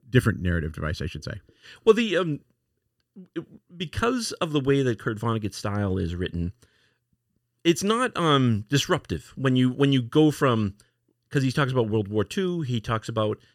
different narrative device I should say well the um because of the way that Kurt Vonnegut's style is written it's not um disruptive when you when you go from cuz he talks about World War II he talks about